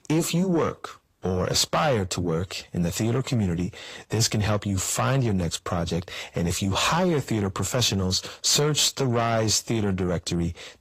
If you work or aspire to work in the theater community, this can help you find your next project. And if you hire theater professionals, search the Rise Theater directory